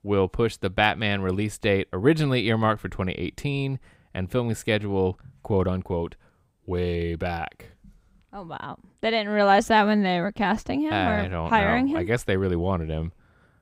Will push the Batman release date originally earmarked for 2018 and filming schedule, quote unquote, way back. Oh, wow. They didn't realize that when they were casting him I or don't hiring know. him? I guess they really wanted him.